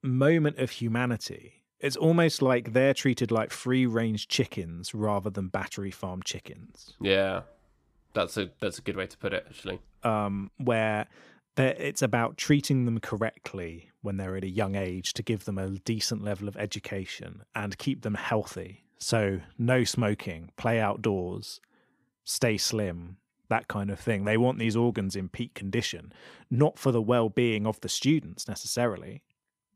moment of humanity, it's almost like they're treated like free range chickens rather than battery farm chickens. Yeah. That's a that's a good way to put it actually. Um, where it's about treating them correctly when they're at a young age to give them a decent level of education and keep them healthy. So no smoking, play outdoors, stay slim, that kind of thing. They want these organs in peak condition, not for the well-being of the students necessarily.